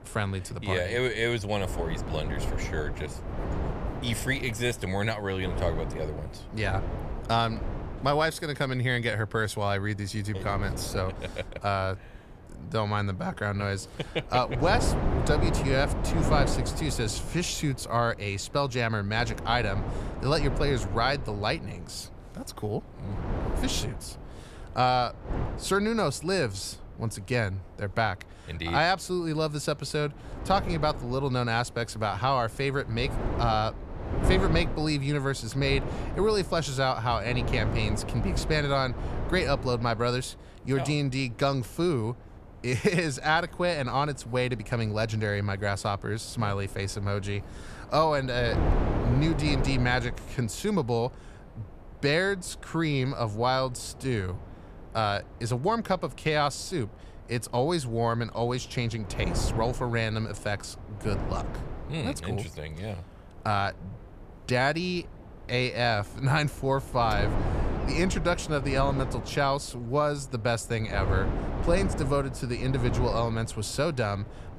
friendly to the party. Yeah, it, it was one of Four E's blunders for sure. Just e free exist, and we're not really going to talk about the other ones. Yeah. Um, my wife's going to come in here and get her purse while i read these youtube comments so uh, don't mind the background noise uh, wes wtf 2562 says fish suits are a spell jammer magic item they let your players ride the lightnings that's cool fish suits uh, sir nunos lives once again they're back indeed i absolutely love this episode talking about the little known aspects about how our favorite make uh, Favorite make believe universe is made. It really fleshes out how any campaigns can be expanded on. Great upload, my brothers. Your oh. D and D gung fu is adequate and on its way to becoming legendary. My grasshoppers, smiley face emoji. Oh, and a new D and D magic consumable, Baird's cream of wild stew. Uh, is a warm cup of chaos soup. It's always warm and always changing tastes. Roll for random effects. Good luck. Yeah, That's interesting. Cool. Yeah. Uh. Daddy AF 945. The introduction of the elemental chouse was the best thing ever. Planes devoted to the individual elements was so dumb.